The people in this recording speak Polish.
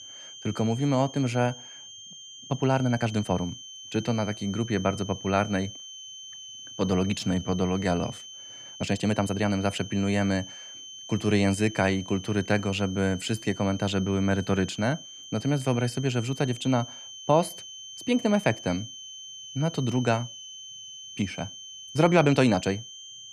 tylko mówimy o tym, że popularne na każdym forum. Czy to na takiej grupie bardzo popularnej, podologicznej, podologialow. Na szczęście my tam z Adrianem zawsze pilnujemy kultury języka i kultury tego, żeby wszystkie komentarze były merytoryczne. Natomiast wyobraź sobie, że wrzuca dziewczyna post z pięknym efektem. Na no, to druga pisze. Zrobiłabym to inaczej.